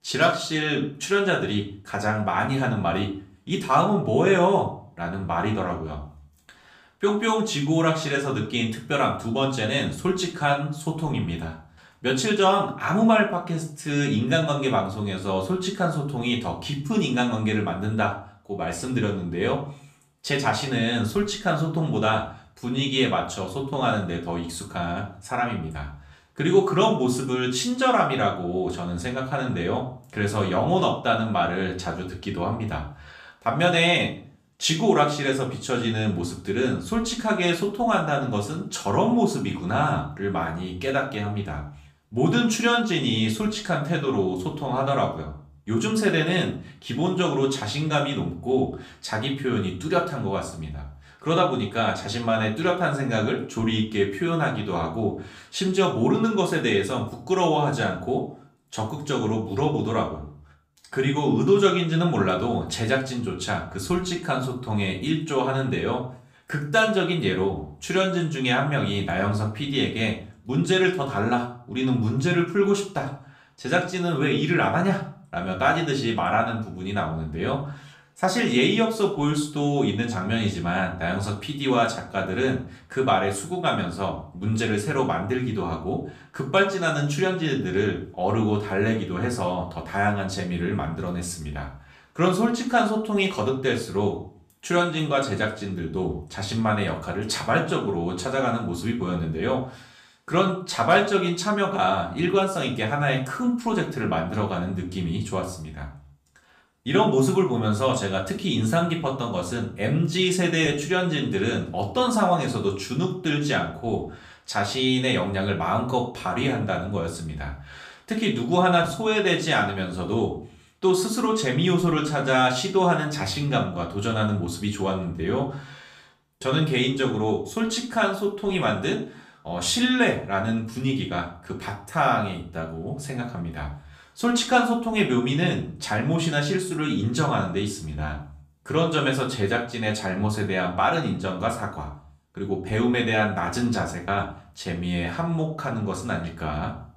지락실 출연자들이 가장 많이 하는 말이 이 다음은 뭐예요? 라는 말이더라고요. 뿅뿅 지구오락실에서 느낀 특별함 두 번째는 솔직한 소통입니다. 며칠 전 아무말 팟캐스트 인간관계 방송에서 솔직한 소통이 더 깊은 인간관계를 만든다고 말씀드렸는데요. 제 자신은 솔직한 소통보다 분위기에 맞춰 소통하는 데더 익숙한 사람입니다. 그리고 그런 모습을 친절함이라고 저는 생각하는데요. 그래서 영혼 없다는 말을 자주 듣기도 합니다. 반면에 지구 오락실에서 비춰지는 모습들은 솔직하게 소통한다는 것은 저런 모습이구나를 많이 깨닫게 합니다. 모든 출연진이 솔직한 태도로 소통하더라고요. 요즘 세대는 기본적으로 자신감이 높고 자기 표현이 뚜렷한 것 같습니다. 그러다 보니까 자신만의 뚜렷한 생각을 조리 있게 표현하기도 하고 심지어 모르는 것에 대해서 부끄러워하지 않고 적극적으로 물어보더라고요. 그리고 의도적인지는 몰라도 제작진조차 그 솔직한 소통에 일조하는데요. 극단적인 예로 출연진 중에 한 명이 나영석 PD에게 문제를 더 달라. 우리는 문제를 풀고 싶다. 제작진은 왜 일을 안 하냐? 라며 따지듯이 말하는 부분이 나오는데요. 사실 예의 없어 보일 수도 있는 장면이지만 나영석 pd와 작가들은 그 말에 수긍하면서 문제를 새로 만들기도 하고 급발진하는 출연진들을 어르고 달래기도 해서 더 다양한 재미를 만들어냈습니다. 그런 솔직한 소통이 거듭될수록 출연진과 제작진들도 자신만의 역할을 자발적으로 찾아가는 모습이 보였는데요. 그런 자발적인 참여가 일관성 있게 하나의 큰 프로젝트를 만들어가는 느낌이 좋았습니다. 이런 모습을 보면서 제가 특히 인상 깊었던 것은 mg 세대의 출연진들은 어떤 상황에서도 주눅 들지 않고 자신의 역량을 마음껏 발휘한다는 거였습니다 특히 누구 하나 소외되지 않으면서도 또 스스로 재미 요소를 찾아 시도하는 자신감과 도전하는 모습이 좋았는데요 저는 개인적으로 솔직한 소통이 만든 신뢰라는 분위기가 그 바탕에 있다고 생각합니다 솔직한 소통의 묘미는 잘못이나 실수를 인정하는 데 있습니다. 그런 점에서 제작진의 잘못에 대한 빠른 인정과 사과, 그리고 배움에 대한 낮은 자세가 재미에 한몫하는 것은 아닐까